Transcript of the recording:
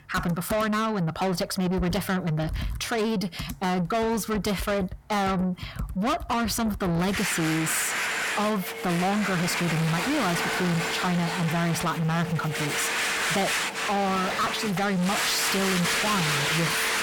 happened before now, and the politics maybe were different, when the trade uh, goals were different. Um, what are some of the legacies of the longer history than we might realize between China and various Latin American countries that are actually very much still entwined with